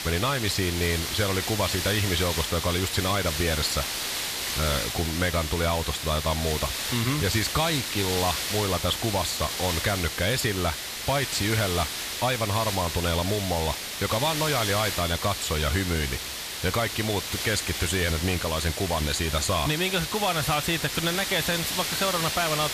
meni naimisiin, niin siellä oli kuva siitä ihmisjoukosta, joka oli just siinä aidan vieressä. Kun megan tuli autosta tai jotain muuta. Mm-hmm. Ja siis kaikilla muilla tässä kuvassa on kännykkä esillä, paitsi yhdellä aivan harmaantuneella mummolla, joka vaan nojaili aitaan ja katsoi ja hymyili. Ja kaikki muut keskittyi siihen, että minkälaisen kuvan ne siitä saa. Niin minkälaisen kuvan ne saa siitä, kun ne näkee sen, vaikka seuraavana päivänä